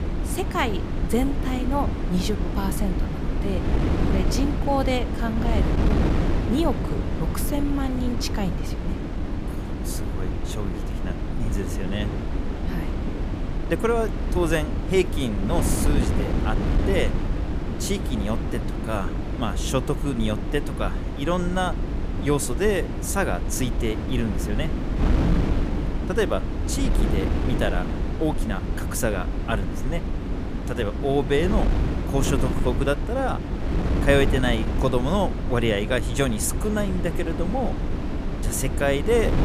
世界全体の二十パーセントなので。これ人口で考えると、二億六千万人近いんですよね。すごい衝撃的な人数ですよね。はい。でこれは当然平均の数字であって。地域によってとか、まあ所得によってとか、いろんな要素で差がついているんですよね。うん、例えば地域で見たら。大きな格差があるんですね例えば欧米の高所得国だったら通えてない子供の割合が非常に少ないんだけれどもじゃあ世界で